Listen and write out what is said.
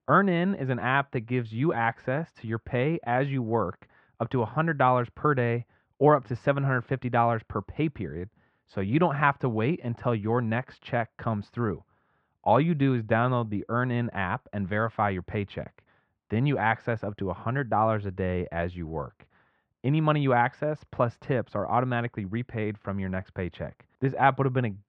EarnIn is an app that gives you access to your pay as you work, up to $100 per day or up to $750 per pay period. So you don't have to wait until your next check comes through. All you do is download the EarnIn app and verify your paycheck. Then you access up to $100 a day as you work. Any money you access plus tips are automatically repaid from your next paycheck. This app would have been a